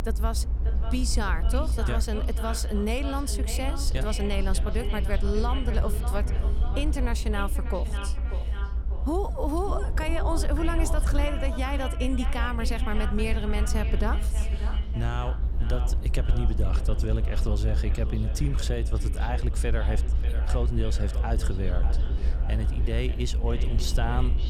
dat was bizar, toch? Dat ja. was een, het was een Nederlands succes, ja. het was een Nederlands product, maar het werd landelijk of het wordt internationaal verkocht. Hoe, hoe kan je ons, hoe lang is dat geleden dat jij dat in die kamer, zeg maar, met meerdere mensen hebt bedacht? Nou, dat, ik heb het niet bedacht. Dat wil ik echt wel zeggen. Ik heb in een team gezeten wat het eigenlijk verder heeft, grotendeels heeft uitgewerkt. En het idee is ooit ontstaan,